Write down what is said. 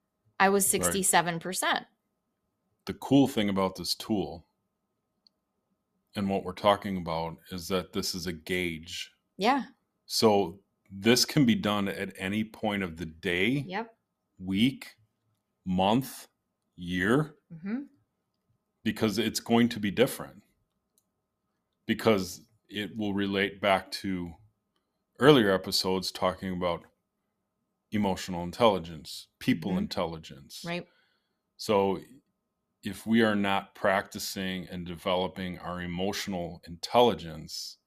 i was 67% right. The cool thing about this tool and what we're talking about is that this is a gauge Yeah So this can be done at any point of the day yep. week month year Mhm because it's going to be different because it will relate back to earlier episodes talking about emotional intelligence, people mm-hmm. intelligence. Right. So if we are not practicing and developing our emotional intelligence,